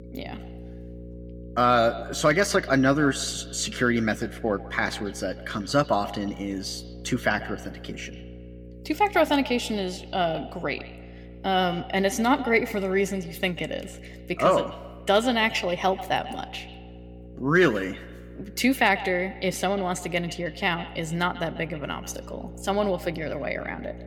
Yeah. Uh, so, I guess like another s- security method for passwords that comes up often is two factor authentication. Two factor authentication is uh, great. Um, and it's not great for the reasons you think it is because oh. it doesn't actually help that much. Really? Two factor, if someone wants to get into your account, is not that big of an obstacle. Someone will figure their way around it.